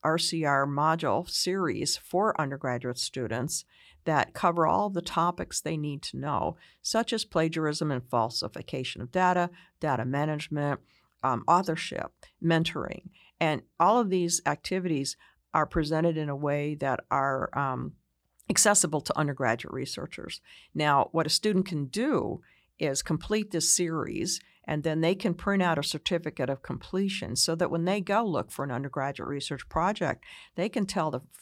RCR module series for undergraduate students. That cover all the topics they need to know, such as plagiarism and falsification of data, data management, um, authorship, mentoring. And all of these activities are presented in a way that are um, accessible to undergraduate researchers. Now, what a student can do is complete this series. And then they can print out a certificate of completion so that when they go look for an undergraduate research project, they can tell the